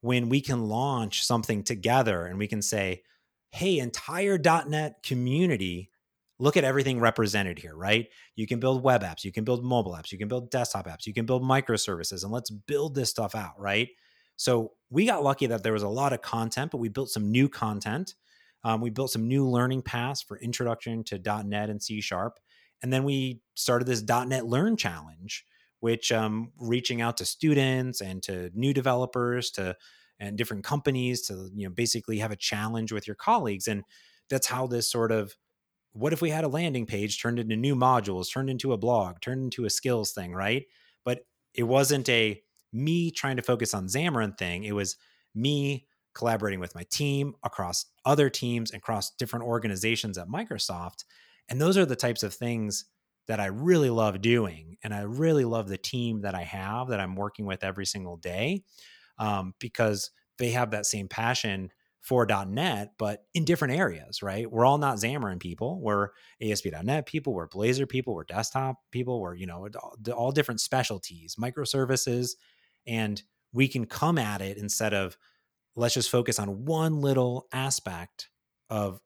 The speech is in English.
when we can launch something together, and we can say, "Hey, entire.net community, look at everything represented here. Right? You can build web apps, you can build mobile apps, you can build desktop apps, you can build microservices, and let's build this stuff out." Right? So we got lucky that there was a lot of content, but we built some new content. Um, we built some new learning paths for introduction to .NET and C Sharp, and then we started this .NET Learn challenge. Which um, reaching out to students and to new developers to and different companies to you know basically have a challenge with your colleagues and that's how this sort of what if we had a landing page turned into new modules turned into a blog turned into a skills thing right but it wasn't a me trying to focus on Xamarin thing it was me collaborating with my team across other teams across different organizations at Microsoft and those are the types of things that i really love doing and i really love the team that i have that i'm working with every single day um, because they have that same passion for net but in different areas right we're all not xamarin people we're asp.net people we're blazor people we're desktop people we're you know all different specialties microservices and we can come at it instead of let's just focus on one little aspect of,